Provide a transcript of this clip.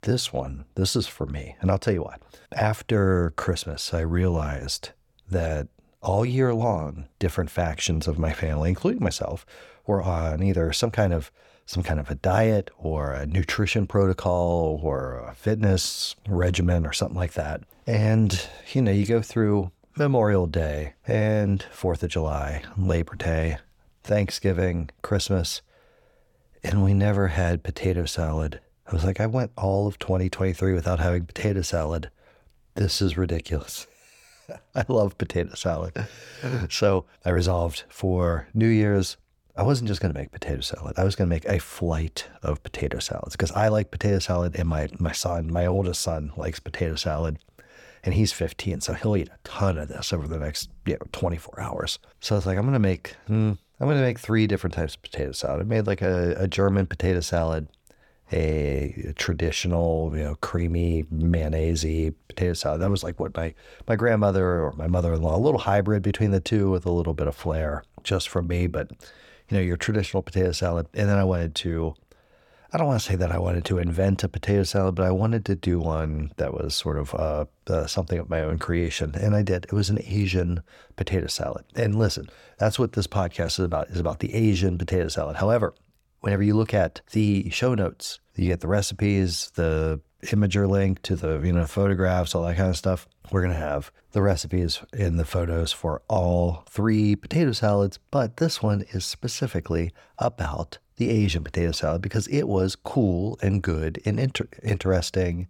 this one, this is for me. And I'll tell you what. After Christmas, I realized that all year long, different factions of my family, including myself, were on either some kind of, some kind of a diet or a nutrition protocol or a fitness regimen or something like that. And you know, you go through Memorial Day and 4th of July, Labor Day, Thanksgiving, Christmas, and we never had potato salad. I was like I went all of 2023 without having potato salad. This is ridiculous. I love potato salad. so, I resolved for New Year's I wasn't just going to make potato salad. I was going to make a flight of potato salads because I like potato salad and my my son, my oldest son likes potato salad and he's 15. So he'll eat a ton of this over the next you know, 24 hours. So I was like, I'm going to make, hmm, I'm going to make three different types of potato salad. I made like a, a German potato salad, a traditional, you know, creamy mayonnaise potato salad. That was like what my, my grandmother or my mother-in-law, a little hybrid between the two with a little bit of flair just for me, but... You know your traditional potato salad, and then I wanted to—I don't want to say that I wanted to invent a potato salad, but I wanted to do one that was sort of uh, uh, something of my own creation, and I did. It was an Asian potato salad, and listen—that's what this podcast is about—is about the Asian potato salad. However, whenever you look at the show notes, you get the recipes, the imager link to the you know photographs all that kind of stuff we're going to have the recipes in the photos for all three potato salads but this one is specifically about the asian potato salad because it was cool and good and inter- interesting